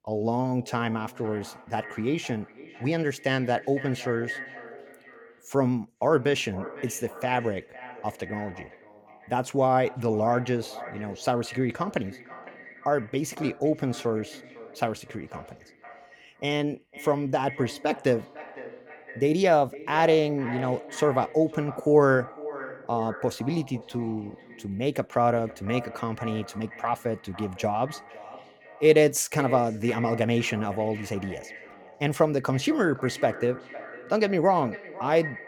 a long time afterwards that creation, we understand that open source, from our vision, it's the fabric of technology. That's why the largest you know cybersecurity companies are basically open source cybersecurity companies. And from that perspective the idea of adding, you know, sort of an open core uh, possibility to to make a product, to make a company, to make profit, to give jobs, it is kind of a the amalgamation of all these ideas. And from the consumer perspective, don't get me wrong, I